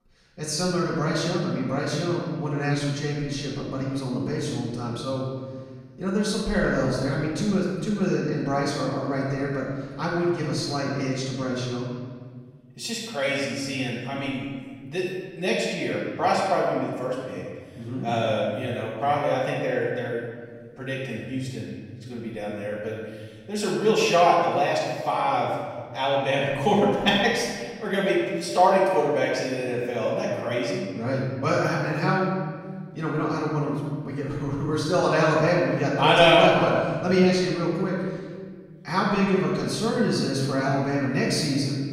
it's similar to Bryce Young. I mean, Bryce Young won a national championship, but, but he was on the bench the whole time. So, you know, there's some parallels there. I mean, two Tua, Tua and Bryce are, are right there, but I would give a slight edge to Bryce Young. It's just crazy seeing, I mean, the next year, Bryce is probably going to be the first pick. Mm-hmm. Uh, you know, probably I think they're they're predicting Houston is going to be down there, but there's a real shot the last five Alabama quarterbacks are going to be starting quarterbacks in the NFL. Isn't that crazy? Right. Well, and how? You know, we don't. I don't want to. We get. We're still in Alabama. We got 13 I know, left. But I know. let me ask you real quick: How big of a concern is this for Alabama next season?